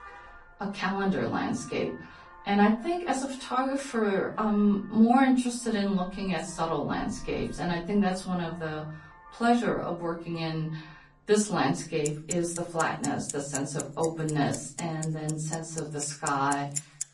a calendar landscape and i think as a photographer i'm more interested in looking at subtle landscapes and i think that's one of the pleasure of working in this landscape is the flatness the sense of openness and then sense of the sky